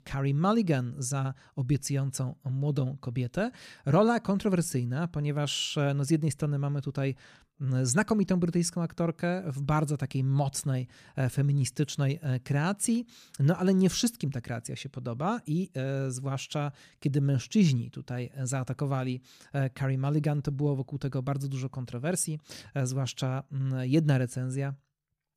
Carrie Mulligan za obiecującą młodą kobietę. Rola kontrowersyjna, ponieważ no z jednej strony mamy tutaj Znakomitą brytyjską aktorkę w bardzo takiej mocnej, feministycznej kreacji, no ale nie wszystkim ta kreacja się podoba, i zwłaszcza kiedy mężczyźni tutaj zaatakowali Carrie Mulligan, to było wokół tego bardzo dużo kontrowersji, zwłaszcza jedna recenzja.